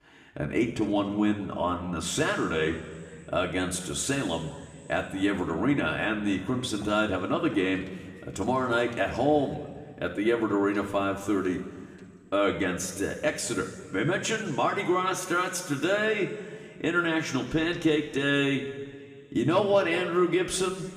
an 8 to 1 win on Saturday uh, against uh, Salem at the Everett Arena and the Crimson Tide have another game uh, tomorrow night at home at the Everett Arena 5:30 uh, against uh, Exeter. May mention Mardi Gras starts today. International Pancake Day. You know what, Andrew Gibson?